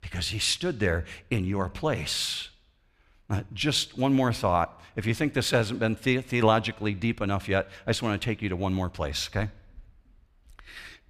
because he stood there in your place. Uh, just one more thought. If you think this hasn't been the- theologically deep enough yet, I just want to take you to one more place, okay?